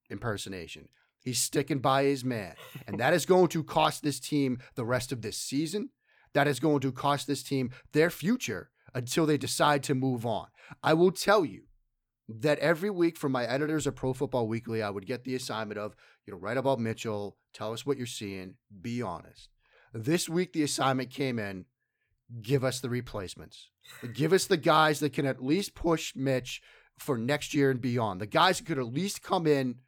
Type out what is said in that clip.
impersonation. He's sticking by his man, and that is going to cost this team the rest of this season. That is going to cost this team their future until they decide to move on. I will tell you. That every week from my editors of pro Football weekly, I would get the assignment of, you know, write about Mitchell, Tell us what you're seeing. Be honest. This week, the assignment came in. Give us the replacements. give us the guys that can at least push Mitch for next year and beyond. The guys that could at least come in